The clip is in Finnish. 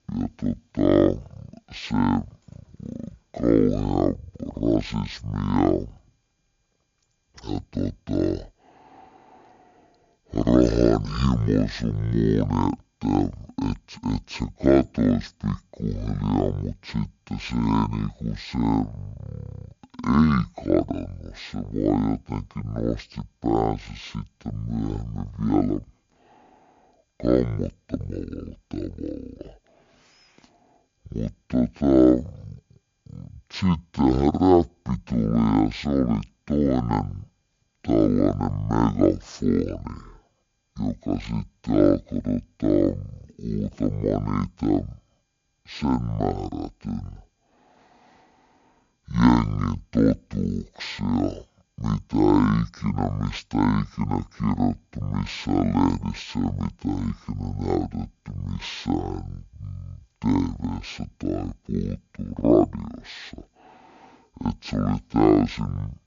ja tota, se kauhea rasismi ja, ja tota, rahan himo muun, että et, et se katoisi pikkuhiljaa, mutta sitten se ei, niinku, se ei kadonnut, se vaan jotenkin nosti päänsä sitten myöhemmin vielä kammottamalla tavalla. Mutta tota, sittenhän räppi tuli ja se oli toinen tällainen megafoni, joka sitten alkoi tota, uutamaan niitä sen määrätyn jengin totuuksia, mitä ei ikinä, mistä ei ikinä kirjoittu missään lehdissä ja mitä ei ikinä näytetty missään tv tai puhuttu radiossa. Et se oli täysin